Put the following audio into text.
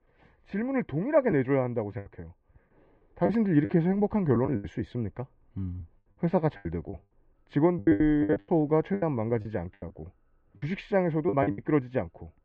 질문을 동일하게 내줘야 한다고 생각해요. 당신들 이렇게 해서 행복한 결론을 낼수 있습니까? 음. 회사가 잘 되고, 직원들의 처우가 최대한 망가지지 않게 하고, 주식시장에서도 많이 미끄러지지 않고,